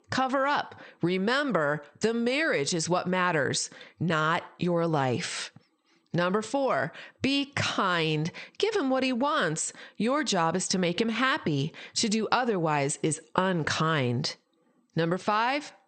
Cover up. Remember, the marriage is what matters, not your life. Number four, be kind. Give him what he wants. Your job is to make him happy. To do otherwise is unkind. Number five,